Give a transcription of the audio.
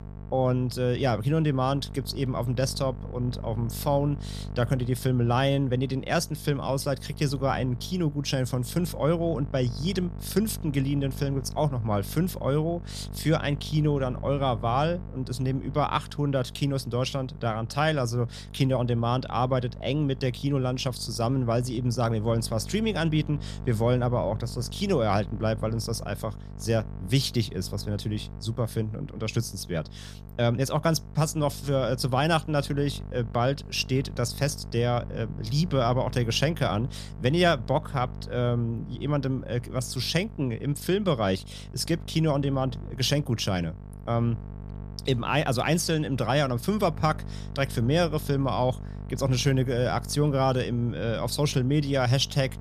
Und äh, ja, Kino On Demand gibt es eben auf dem Desktop und auf dem Phone. Da könnt ihr die Filme leihen. Wenn ihr den ersten Film ausleiht, kriegt ihr sogar einen Kinogutschein von 5 Euro. Und bei jedem fünften geliehenen Film gibt es auch nochmal 5 Euro für ein Kino dann eurer Wahl. Und es nehmen über 800 Kinos in Deutschland daran teil. Also Kino On Demand arbeitet eng mit der Kinolandschaft zusammen, weil sie eben sagen: Wir wollen zwar Streaming anbieten, wir wollen aber auch, dass das Kino erhalten bleibt, weil uns das einfach sehr wichtig ist, was wir natürlich super finden und unterstützenswert. Ähm, jetzt auch ganz passend noch für, für zu Weihnachten natürlich, äh, bald steht das Fest der äh, Liebe, aber auch der Geschenke an. Wenn ihr Bock habt, ähm, jemandem äh, was zu schenken im Filmbereich, es gibt Kino und demand Geschenkgutscheine. Ähm im, also einzeln im Dreier- und am Fünferpack, Pack, direkt für mehrere Filme auch. Gibt es auch eine schöne äh, Aktion gerade im, äh, auf Social Media, Hashtag